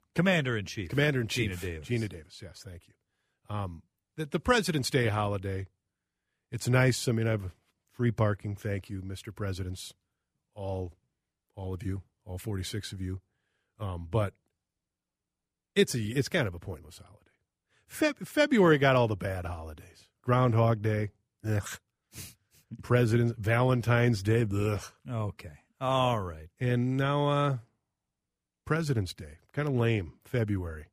Commander in Chief. Commander in Chief. Davis. Gina Davis. Yes, thank you. Um, the, the President's Day holiday it's nice I mean I have free parking thank you mr presidents all all of you all 46 of you um, but it's a it's kind of a pointless holiday Fe- February got all the bad holidays Groundhog day president Valentine's Day ugh. okay all right and now uh, President's Day kind of lame February